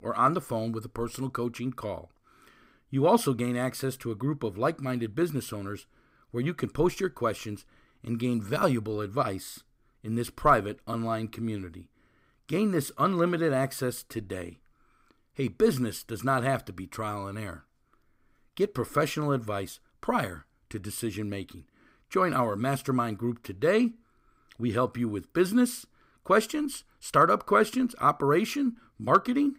or on the phone with a personal coaching call. You also gain access to a group of like minded business owners where you can post your questions and gain valuable advice in this private online community. Gain this unlimited access today. Hey, business does not have to be trial and error. Get professional advice prior to decision making. Join our mastermind group today. We help you with business questions, startup questions, operation, marketing,